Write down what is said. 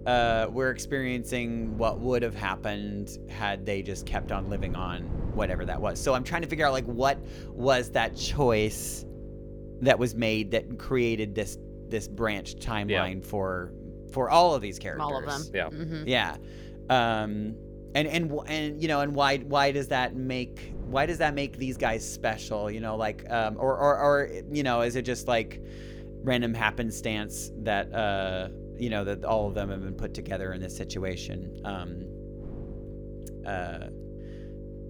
uh we're experiencing what would have happened had they just kept on living on whatever that was so i'm trying to figure out like what was that choice that was made that created this this branch timeline yeah. for for all of these characters all of them. yeah mm-hmm. yeah um and and and you know and why why does that make why does that make these guys special you know like um or or or you know is it just like random happenstance that uh you know that all of them have been put together in this situation um uh